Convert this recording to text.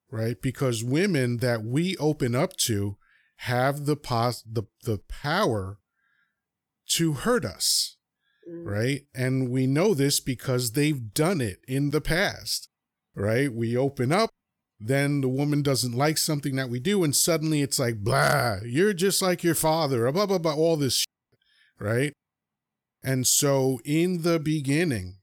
right? Because women that we open up to have the pos- the the power to hurt us. Right. And we know this because they've done it in the past. Right. We open up, then the woman doesn't like something that we do. And suddenly it's like, blah, you're just like your father, or blah, blah, blah, all this. Shit, right. And so, in the beginning,